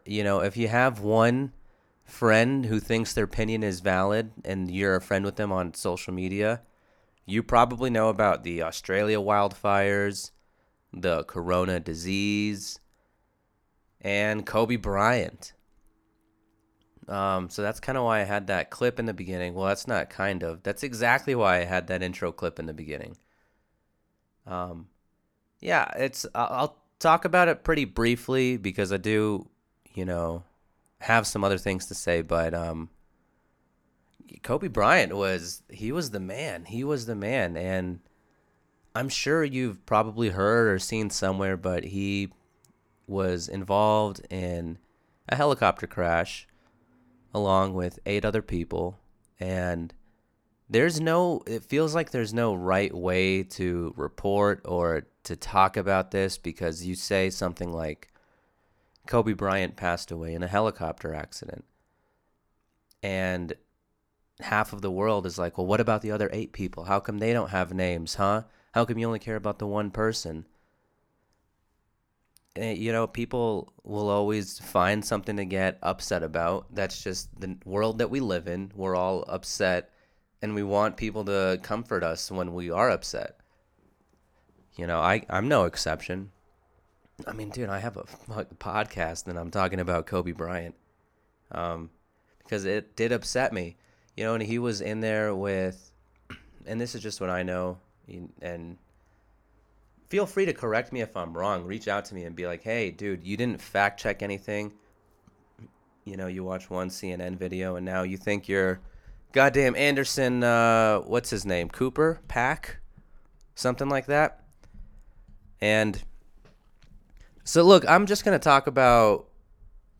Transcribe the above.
you know, if you have one friend who thinks their opinion is valid and you're a friend with them on social media, you probably know about the Australia wildfires, the corona disease, and Kobe Bryant. Um so that's kind of why I had that clip in the beginning. Well, that's not kind of. That's exactly why I had that intro clip in the beginning. Um yeah, it's I'll talk about it pretty briefly because I do, you know, have some other things to say, but um Kobe Bryant was he was the man. He was the man and I'm sure you've probably heard or seen somewhere but he was involved in a helicopter crash. Along with eight other people. And there's no, it feels like there's no right way to report or to talk about this because you say something like, Kobe Bryant passed away in a helicopter accident. And half of the world is like, well, what about the other eight people? How come they don't have names, huh? How come you only care about the one person? You know, people will always find something to get upset about. That's just the world that we live in. We're all upset, and we want people to comfort us when we are upset. You know, I I'm no exception. I mean, dude, I have a podcast and I'm talking about Kobe Bryant, um, because it did upset me. You know, and he was in there with, and this is just what I know, and feel free to correct me if i'm wrong. reach out to me and be like, hey, dude, you didn't fact-check anything. you know, you watch one cnn video and now you think you're goddamn anderson, uh, what's his name, cooper, pack, something like that. and so look, i'm just going to talk about